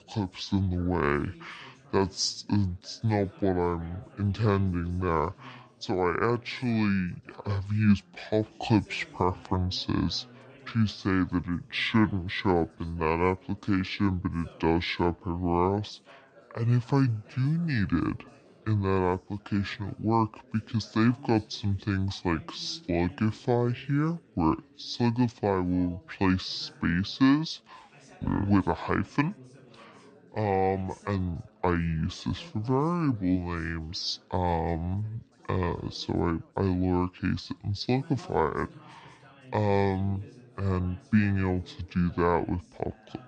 clip's in the way that's it's not what I'm intending there so I actually have used pop clip's preferences to say that it shouldn't show up in that application but it does show up everywhere else and if I do need it in that application at work because they've got some things like slugify here where slugify will replace spaces yeah. with a hyphen um and i use this for variable names um uh, so I, I lowercase it and slugify it um and being able to do that with